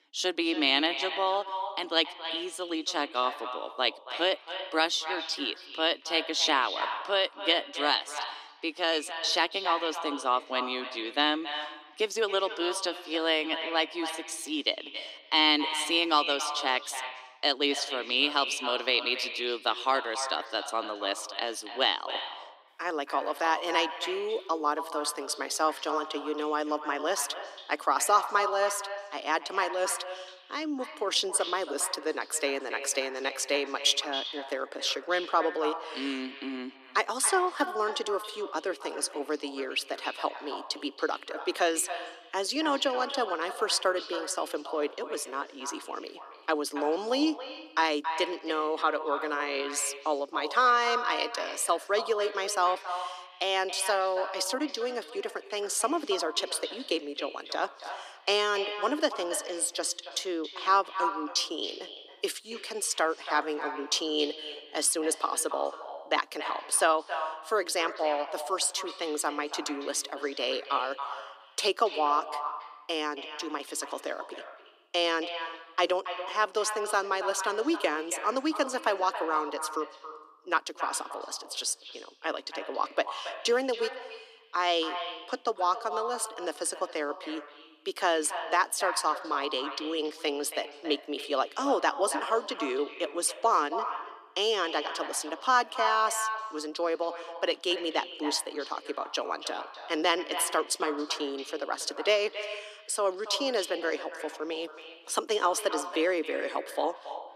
should be manageable and like easily check-offable like put brush your teeth put take a shower put get dressed because checking all those things off when you do them gives you a little boost of feeling like you succeeded and seeing all those checks at least for me helps motivate me to do the harder stuff that's on the list as well i like all of that and i do a lot of those things myself jolanta you know i love my list i cross off my list i add to my list I move portions of my list to the next day and the next day and the next day, much to your therapist's chagrin, probably. Mm-hmm. I also have learned to do a few other things over the years that have helped me to be productive. Because, as you know, Jolenta, when I first started being self employed, it was not easy for me. I was lonely. I didn't know how to organize all of my time, I had to self regulate myself. And so I started doing a few different things. Some of these are tips that you gave me, Jolenta. And one of the things is just to have a routine. If you can start having a routine as soon as possible, that can help. So, for example, the first two things on my to do list every day are take a walk and do my physical therapy. And I don't have those things on my list on the weekends. On the weekends, if I walk around, it's for Not to cross off a list, it's just, you know, I like to take a walk. But during the week, I put the walk on the list and the physical therapy because that starts off my day doing things that make me feel like, oh, that wasn't hard to do. It was fun. And I got to listen to podcasts, it was enjoyable, but it gave me that boost that you're talking about, Jolenta. And then it starts my routine for the rest of the day. So a routine has been very helpful for me. Something else that is very, very helpful.